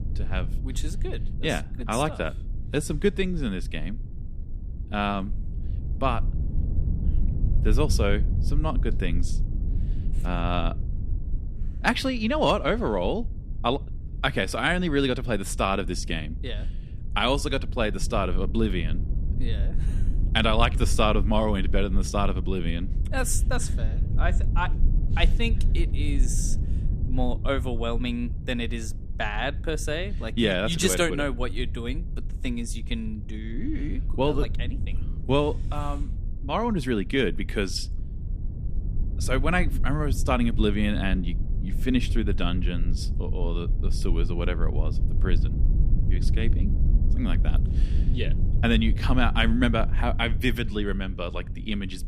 to have. Which is good. That's yeah, good I stuff. like that. There's some good things in this game. Um, but. There's also some not good things. Uh, actually, you know what? Overall, I'll, okay. So I only really got to play the start of this game. Yeah. I also got to play the start of Oblivion. Yeah. And I like the start of Morrowind better than the start of Oblivion. That's that's fair. I th- I I think it is more overwhelming than it is bad per se. Like yeah, that's you, you a just good way don't put it. know what you're doing. But the thing is, you can do you can well, like the, anything. Well, um. Morrowind is really good because So when I, I remember starting Oblivion and you, you finish through the dungeons or, or the, the sewers or whatever it was of the prison, you're escaping? Something like that. Yeah. And then you come out I remember how I vividly remember like the images